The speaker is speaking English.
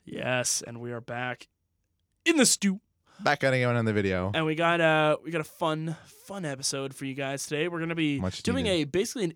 Yes, and we are back in the studio. Back at again on the video. And we got a uh, we got a fun, fun episode for you guys today. We're gonna be Much doing needed. a basically an